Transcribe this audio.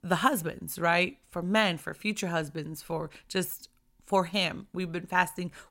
the husbands, right? For men, for future husbands, for just for him. We've been fasting